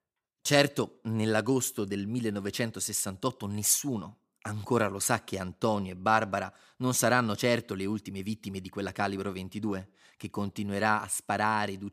Certo, nell'agosto del 1968 nessuno ancora lo sa che Antonio e Barbara non saranno certo le ultime vittime di quella calibro 22 che continuerà a sparare ed